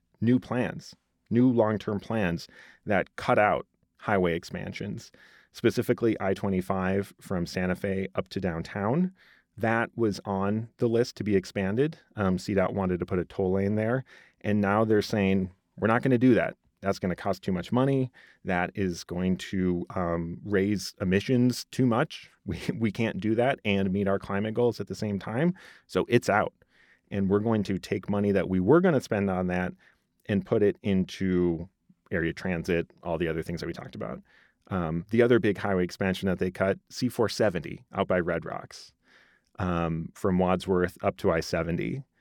new plans, new long term plans that cut out highway expansions. Specifically, I 25 from Santa Fe up to downtown. That was on the list to be expanded. Um, CDOT wanted to put a toll lane there. And now they're saying, we're not going to do that. That's going to cost too much money. That is going to um, raise emissions too much. We, we can't do that and meet our climate goals at the same time. So it's out. And we're going to take money that we were going to spend on that and put it into area transit, all the other things that we talked about. Um, the other big highway expansion that they cut, C470 out by Red Rocks um, from Wadsworth up to i70,